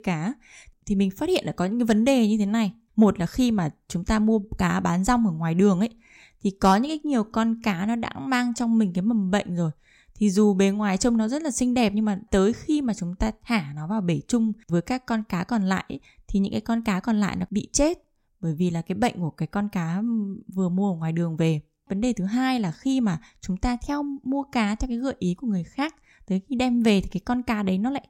cá thì mình phát hiện là có những cái vấn đề như thế này một là khi mà chúng ta mua cá bán rong ở ngoài đường ấy thì có những cái nhiều con cá nó đã mang trong mình cái mầm bệnh rồi thì dù bề ngoài trông nó rất là xinh đẹp nhưng mà tới khi mà chúng ta thả nó vào bể chung với các con cá còn lại ấy thì những cái con cá còn lại nó bị chết bởi vì là cái bệnh của cái con cá vừa mua ở ngoài đường về vấn đề thứ hai là khi mà chúng ta theo mua cá theo cái gợi ý của người khác Thế khi đem về thì cái con cá đấy nó lại